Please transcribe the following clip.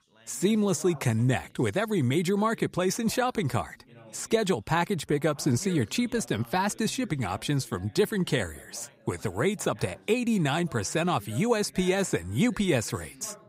seamlessly connect with every major marketplace and shopping cart. Schedule package pickups and see your cheapest and fastest shipping options from different carriers. With rates up to 89% off USPS and UPS rates.